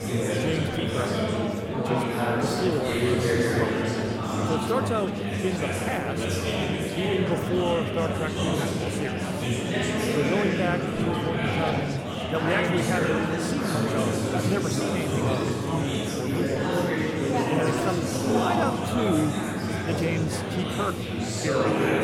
James T. Kirk, which is before Jean Luc Picard. So it starts out in the past, even before Star Trek, the original series. So going back to a point in time that we actually haven't seen much of, uh, never seen anything of in TVs or movies. And then it comes right up to the James T. Kirk era.